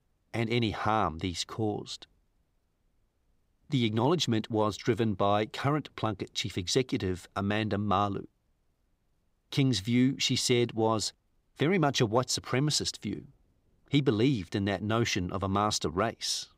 and any harm these caused. The acknowledgement was driven by current Plunkett chief executive Amanda Malu. King's view, she said, was very much a white supremacist view. He believed in that notion of a master race.